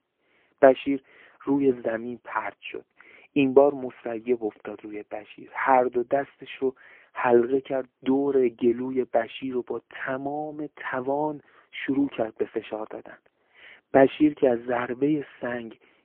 بشیر روی زمین پرد شد این بار افتاد روی بشیر هر دو دستش رو حلقه کرد دور گلوی بشیر رو با تمام توان شروع کرد به فشار دادند بشیر که از ضربه سنگ